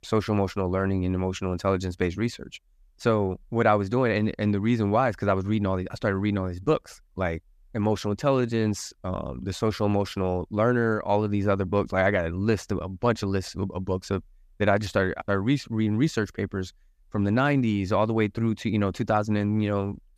social emotional learning and emotional intelligence based research so what i was doing and, and the reason why is because i was reading all these i started reading all these books like Emotional intelligence, um, the social emotional learner, all of these other books. Like, I got a list of a bunch of lists of, of books of, that I just started I was reading research papers from the 90s all the way through to, you know, two thousand and you know,